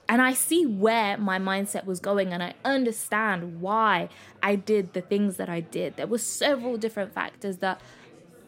and I see where my mindset was going, and I understand why I did the things that I did. There were several different factors that